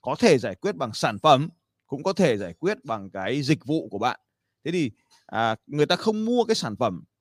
có thể giải quyết bằng sản phẩm, cũng có thể giải quyết bằng cái dịch vụ của bạn. Thế thì à, người ta không mua cái sản phẩm.